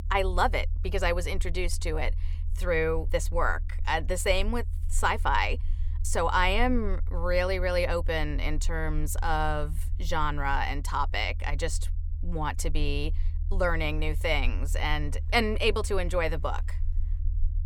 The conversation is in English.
I love it because i was introduced to it through this work uh, the same with sci-fi so i am really really open in terms of genre and topic i just want to be learning new things and and able to enjoy the book